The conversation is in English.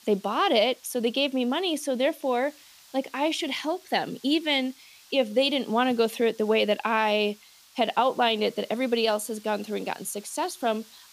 They bought it. So they gave me money. So therefore, like, I should help them, even if they didn't want to go through it the way that I had outlined it, that everybody else has gone through and gotten success from.